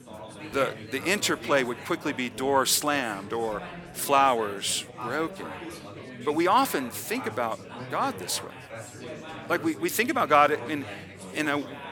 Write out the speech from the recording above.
the, the interplay would quickly be door slammed or flowers broken. But we often think about God this way. Like we, we think about God in, in a